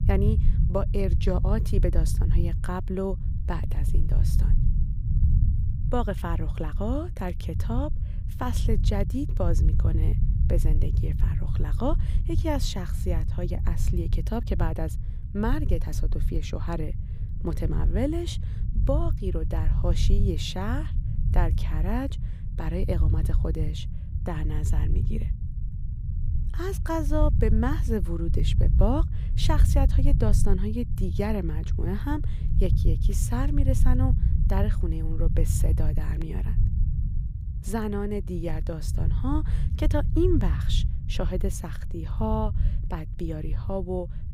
یعنی با ارجاعاتی به داستانهای قبل و بعد از این داستان. باغ فرخلقا در کتاب فصل جدید باز میکنه به زندگی فرخلقا یکی از شخصیت های اصلی کتاب که بعد از مرگ تصادفی شوهر متمولش باقی رو در حاشیه شهر در کرج برای اقامت خودش در نظر میگیره از قضا به محض ورودش به باغ شخصیت های داستان های دیگر مجموعه هم یکی یکی سر میرسن و در خونه اون رو به صدا در میارن. زنان دیگر داستان ها که تا این بخش شاهد سختی ها، بدبیاری ها و